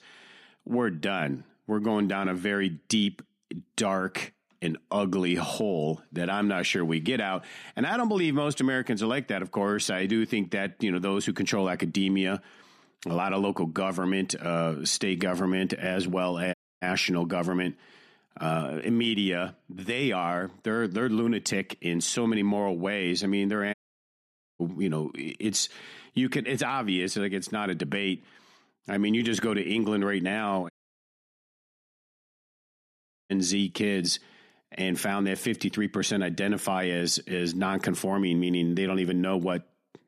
we're done. We're going down a very deep, dark and ugly hole that I'm not sure we get out. And I don't believe most Americans are like that, of course. I do think that you know those who control academia, a lot of local government, uh, state government, as well as national government. Uh, in media, they are, they're, they're lunatic in so many moral ways. I mean, they're antichrist. you know, it's, you can, it's obvious, like, it's not a debate. I mean, you just go to England right now. Gen Z kids, and found that 53% identify as, as nonconforming, meaning they don't even know what